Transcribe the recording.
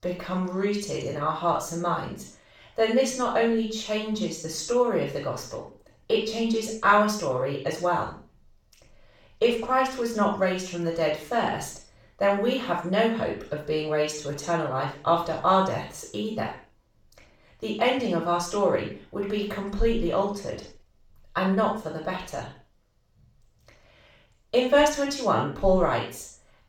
become rooted in our hearts and minds, then this not only changes the story of the gospel, it changes our story as well. If Christ was not raised from the dead first, then we have no hope of being raised to eternal life after our deaths either. The ending of our story would be completely altered, and not for the better. In verse 21, Paul writes